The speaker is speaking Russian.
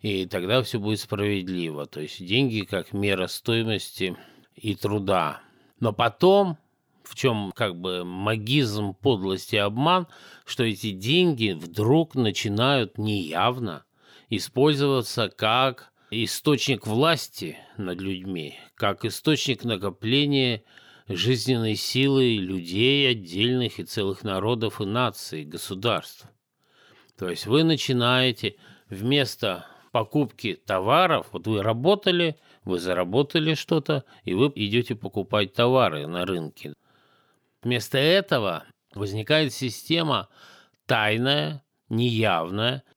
и тогда все будет справедливо, то есть деньги как мера стоимости и труда. Но потом, в чем как бы магизм, подлость и обман, что эти деньги вдруг начинают неявно использоваться как источник власти над людьми, как источник накопления жизненной силой людей отдельных и целых народов и наций государств то есть вы начинаете вместо покупки товаров вот вы работали вы заработали что-то и вы идете покупать товары на рынке вместо этого возникает система тайная неявная